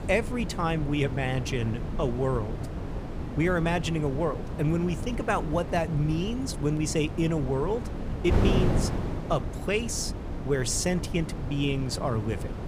every time we imagine a world, we are imagining a world. And when we think about what that means, when we say in a world, it means a place. Where sentient beings are living.